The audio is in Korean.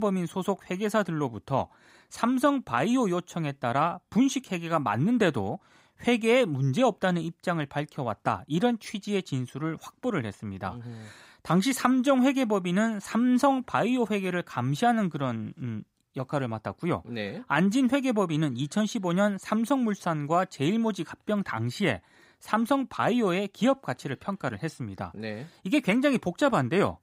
소속 회계사들로부터 삼성바이오 요청에 따라 분식회계가 맞는데도 회계에 문제 없다는 입장을 밝혀왔다. 이런 취지의 진술을 확보를 했습니다. 당시 삼정 회계법인은 삼성바이오 회계를 감시하는 그런 음, 역할을 맡았고요. 네. 안진 회계법인은 2015년 삼성물산과 제일모직 합병 당시에 삼성바이오의 기업 가치를 평가를 했습니다. 네. 이게 굉장히 복잡한데요.